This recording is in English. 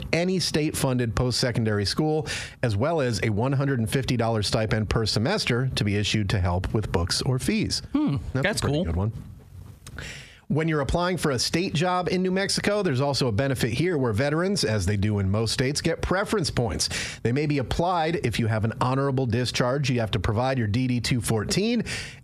any state funded post secondary school, as well as a $150 stipend per semester to be issued to help with books or fees. Hmm, that's, that's a pretty cool. good one. When you're applying for a state job in New Mexico, there's also a benefit here where veterans, as they do in most states, get preference points. They may be applied if you have an honorable discharge. You have to provide your DD 214.